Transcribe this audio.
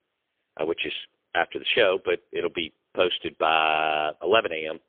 uh, which is after the show, but it'll be posted by 11 a.m.